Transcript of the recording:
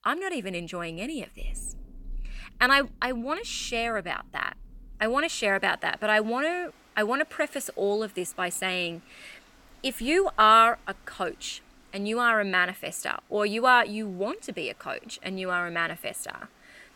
I'm not even enjoying any of this and I I want to share about that I want to share about that but I want to I want to preface all of this by saying if you are a coach and you are a manifester, or you are, you want to be a coach and you are a manifester,